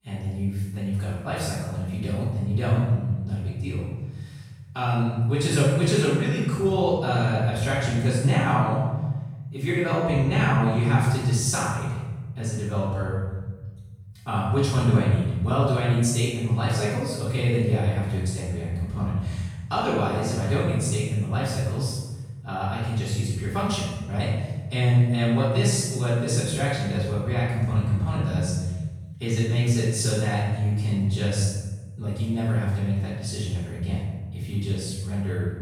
and then you've then you've got a life cycle and if you don't then you don't and not a big deal um which is a which is a really cool uh abstraction because now if you're developing now you have to decide as a developer uh, which one do i need well do i need state and the life cycles okay then yeah i have to extend react component otherwise if i don't need state in the life cycles uh, i can just use a pure function right and, and what this what this abstraction does what react component component does is it makes it so that you can just like you never have to make that decision ever again if you just render